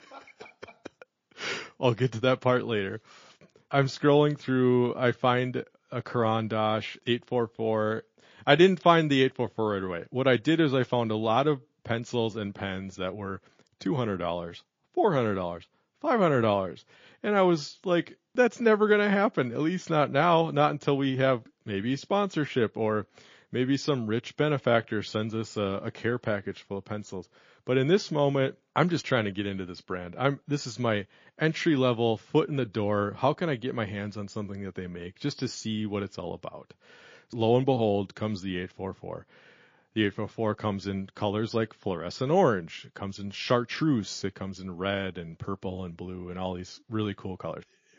I'll get to that part later. I'm scrolling through. I find a Quran Dash 844. I didn't find the 844 right away. What I did is I found a lot of pencils and pens that were $200, $400, $500. And I was like, that's never going to happen, at least not now, not until we have maybe a sponsorship or. Maybe some rich benefactor sends us a, a care package full of pencils, but in this moment, I'm just trying to get into this brand. I'm this is my entry level foot in the door. How can I get my hands on something that they make just to see what it's all about? Lo and behold, comes the 844. The 844 comes in colors like fluorescent orange. It comes in chartreuse. It comes in red and purple and blue and all these really cool colors.